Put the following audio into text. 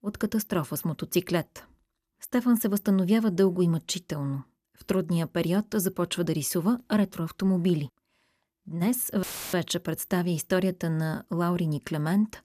от катастрофа с мотоциклет. Стефан се възстановява дълго и мъчително. В трудния период започва да рисува ретроавтомобили. Днес вече представя историята на Лаурини Клемент